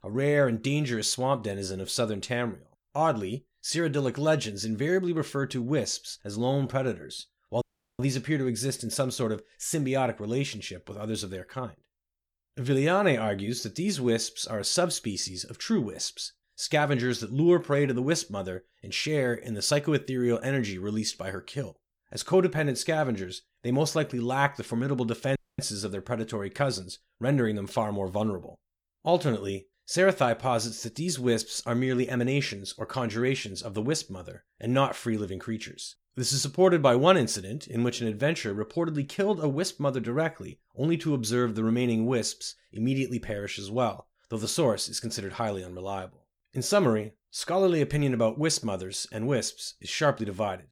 a rare and dangerous swamp denizen of southern Tamriel. Oddly, Cyrodiilic legends invariably refer to wisps as lone predators, while these appear to exist in some sort of symbiotic relationship with others of their kind. Villiani argues that these wisps are a subspecies of true wisps. Scavengers that lure prey to the Wisp Mother and share in the psychoetherial energy released by her kill. As codependent scavengers, they most likely lack the formidable defenses of their predatory cousins, rendering them far more vulnerable. Alternately, Sarathai posits that these Wisps are merely emanations or conjurations of the Wisp Mother, and not free living creatures. This is supported by one incident in which an adventurer reportedly killed a Wisp Mother directly, only to observe the remaining Wisps immediately perish as well, though the source is considered highly unreliable. In summary, scholarly opinion about wisp mothers and wisps is sharply divided